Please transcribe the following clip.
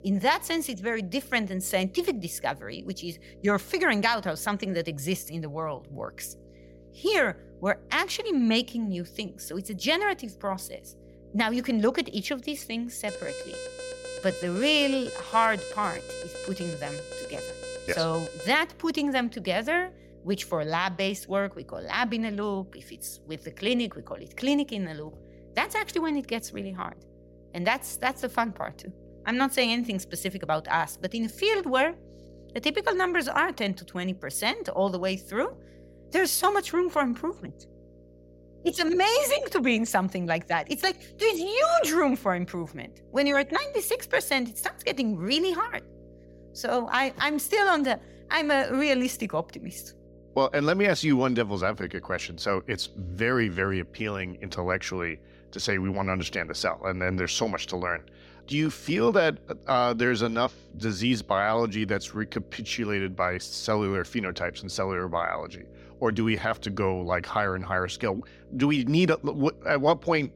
In that sense, it's very different than scientific discovery, which is you're figuring out how something that exists in the world works. Here, we're actually making new things. So, it's a generative process. Now, you can look at each of these things separately, but the real hard part is putting them together. Yes. So, that putting them together, which, for lab-based work, we call lab in a loop. If it's with the clinic, we call it clinic in a loop. That's actually when it gets really hard, and that's that's the fun part too. I'm not saying anything specific about us, but in a field where the typical numbers are 10 to 20 percent all the way through, there's so much room for improvement. It's amazing to be in something like that. It's like there's huge room for improvement. When you're at 96 percent, it starts getting really hard. So I, I'm still on the. I'm a realistic optimist. Well, and let me ask you one devil's advocate question. So it's very, very appealing intellectually to say we want to understand the cell, and then there's so much to learn. Do you feel that uh, there's enough disease biology that's recapitulated by cellular phenotypes and cellular biology? Or do we have to go like higher and higher scale? Do we need, a, what, at what point